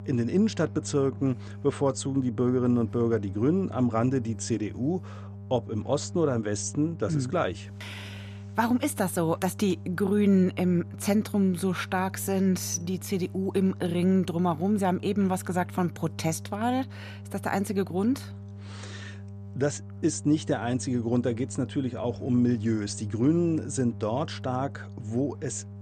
In den Innenstadtbezirken bevorzugen die Bürgerinnen und Bürger die Grünen, am Rande die CDU. Ob im Osten oder im Westen, das mhm. ist gleich. Warum ist das so, dass die Grünen im Zentrum so stark sind, die CDU im Ring drumherum? Sie haben eben was gesagt von Protestwahl. Ist das der einzige Grund? Das ist nicht der einzige Grund. Da geht es natürlich auch um Milieus. Die Grünen sind dort stark, wo es...